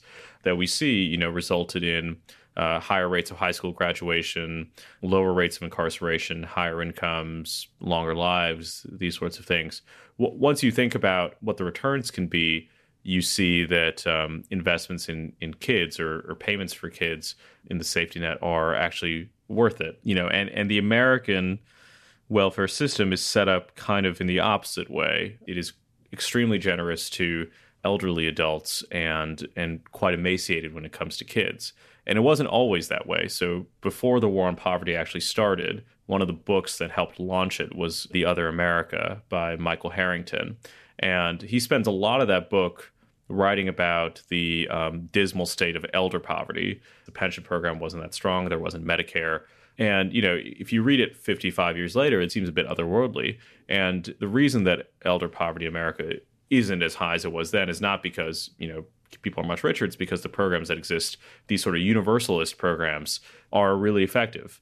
that we see, you know, resulted in... Uh, higher rates of high school graduation lower rates of incarceration higher incomes longer lives these sorts of things w- once you think about what the returns can be you see that um, investments in, in kids or, or payments for kids in the safety net are actually worth it you know and, and the american welfare system is set up kind of in the opposite way it is extremely generous to elderly adults and and quite emaciated when it comes to kids and it wasn't always that way. so before the war on poverty actually started, one of the books that helped launch it was the other america by michael harrington. and he spends a lot of that book writing about the um, dismal state of elder poverty. the pension program wasn't that strong. there wasn't medicare. and, you know, if you read it 55 years later, it seems a bit otherworldly. and the reason that elder poverty america isn't as high as it was then is not because, you know, people are much richer it's because the programs that exist these sort of universalist programs are really effective